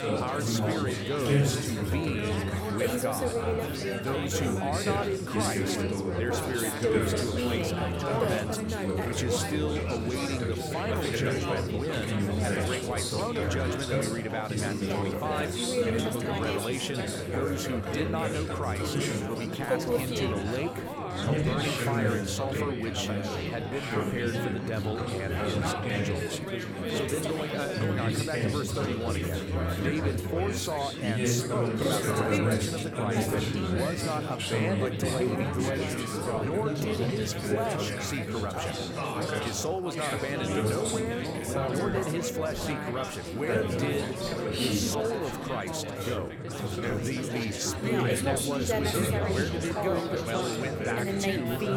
our spirit goes to be with God. Those who are not in Christ, their spirit goes to a place of torment, which is still awaiting the final judgment when, at the great white throne of judgment that we read about in Matthew 25 and in the book of Revelation, those who did not know Christ will be cast into the lake of burning fire and sulfur, which had been prepared for the devil and his angels. So then, going uh, going on, come back to verse thirty-one again. David foresaw and spoke about the resurrection of the Christ, that he was not abandoned to Hades, nor did his flesh see corruption. His soul was not abandoned to nowhere, nor did his flesh see corruption. Where did the soul of Christ go? The the spirit that was within him. Where did it go? Well, it went back to